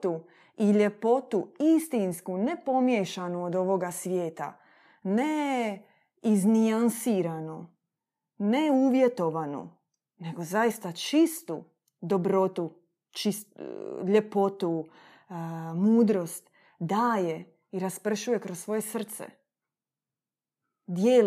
i ljepotu istinsku ne pomiješanu od ovoga svijeta ne iznijansiranu ne uvjetovanu nego zaista čistu dobrotu čist, ljepotu mudrost daje i raspršuje kroz svoje srce